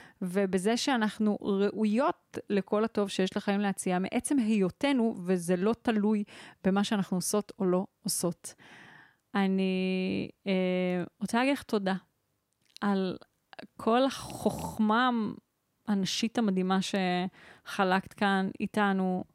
ובזה שאנחנו ראויות לכל הטוב שיש לחיים להציע, מעצם היותנו, וזה לא תלוי במה שאנחנו עושות או לא עושות. אני רוצה אה, להגיד לך תודה על כל החוכמה הנשית המדהימה שחלקת כאן איתנו.